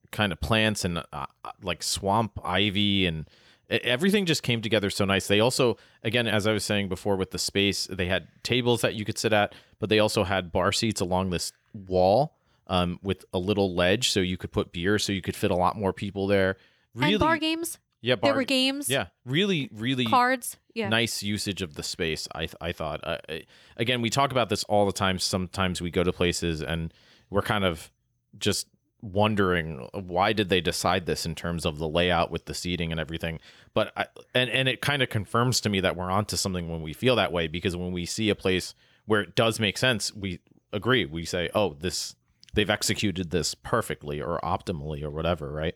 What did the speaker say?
kind of plants and uh, like swamp ivy and everything just came together so nice. They also, again, as I was saying before, with the space, they had tables that you could sit at, but they also had bar seats along this. Wall, um with a little ledge, so you could put beer, so you could fit a lot more people there. Really, bar games, yeah, there were games, yeah, really, really, cards, yeah, nice usage of the space. I, I thought, Uh, again, we talk about this all the time. Sometimes we go to places and we're kind of just wondering why did they decide this in terms of the layout with the seating and everything. But I, and and it kind of confirms to me that we're onto something when we feel that way because when we see a place where it does make sense, we. Agree, we say, Oh, this they've executed this perfectly or optimally or whatever,